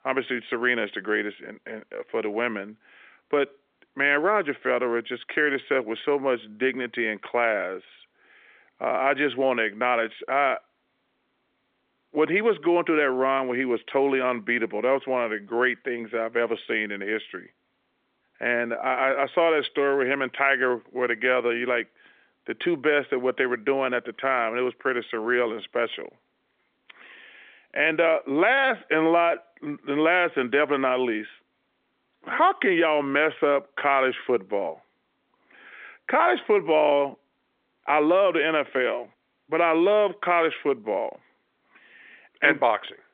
Obviously, Serena is the greatest in, in, for the women. But man, Roger Federer just carried himself with so much dignity and class. Uh, I just want to acknowledge I, when he was going through that run where he was totally unbeatable, that was one of the great things I've ever seen in history and I, I saw that story where him and tiger were together you like the two best at what they were doing at the time and it was pretty surreal and special and uh, last and, lot, and last and definitely not least how can y'all mess up college football college football i love the nfl but i love college football and, and boxing